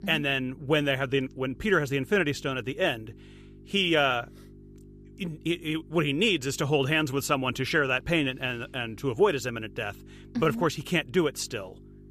And then when they have the when Peter has the infinity stone at the end, he uh he, he, what he needs is to hold hands with someone to share that pain and and, and to avoid his imminent death. But mm-hmm. of course he can't do it still.